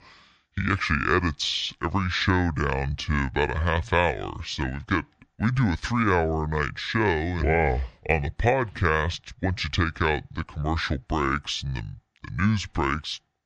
he actually edits every show down to about a half hour. So we've got we do a three hour a night show. And wow. On the podcast, once you take out the commercial breaks and the, the news breaks, it